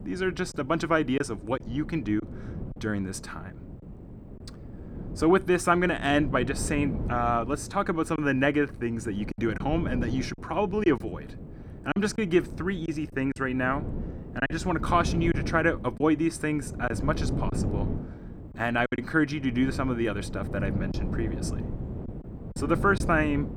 these are just a bunch of ideas of what you can do during this time. So, with this, I'm gonna end by just saying uh, let's talk about some of the negative things that you can do at home and that you should probably avoid. And I'm just gonna give three easy things right now. And I just want to caution you to try to avoid these things as much as possible. And I would encourage you to do some of the other stuff that I've mentioned previously. So, the first